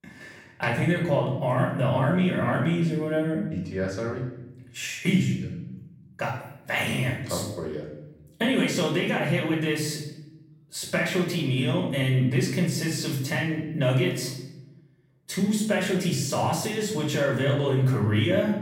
I think they're called Ar- the Army or Armies or whatever. BTS Army? Sheesh yeah. got fans. Come for you. Anyway, so they got hit with this specialty meal, and this consists of 10 nuggets, two specialty sauces, which are available in Korea,